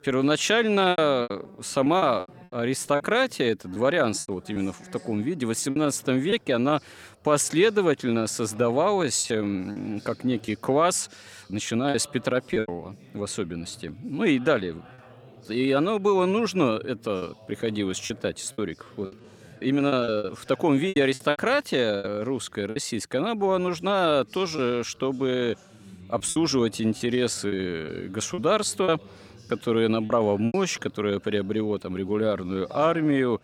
Первоначально сама аристократия, это дворянство вот именно в таком виде, в XVIII веке она последовательно создавалась как некий класс, начиная с Петра I в особенности, ну и далее. И оно было нужно, это приходилось читать историков, вот. Именно в таком виде аристократия русская, российская, она была нужна тоже, чтобы обслуживать интересы государства, которое набрало мощь, которое приобрело там регулярную армию,